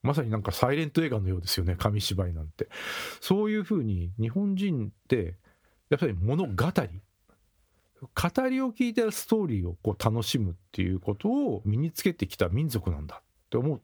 まさになんかサイレント映画のようですよね紙芝居なんてそういうふうに日本人ってやっぱり物語語りを聞いたストーリーをこう楽しむっていうことを身につけてきた民族なんだって思